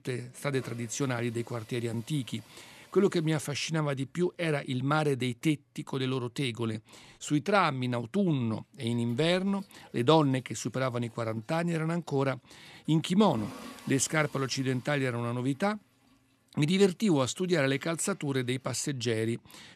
strade tradizionali dei quartieri antichi. Quello che mi affascinava di più era il mare dei tetti con le loro tegole. Sui tram in autunno e in inverno, le donne che superavano i 40 anni erano ancora in kimono. Le scarpe occidentali erano una novità. Mi divertivo a studiare le calzature dei passeggeri: